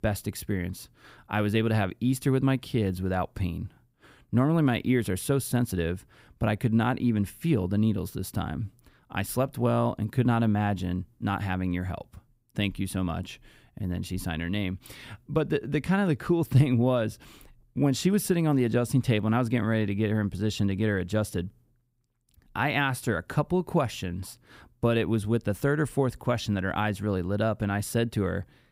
best experience i was able to have easter with my kids without pain normally my ears are so sensitive but i could not even feel the needles this time i slept well and could not imagine not having your help thank you so much and then she signed her name but the the kind of the cool thing was when she was sitting on the adjusting table and I was getting ready to get her in position to get her adjusted, I asked her a couple of questions, but it was with the third or fourth question that her eyes really lit up. And I said to her,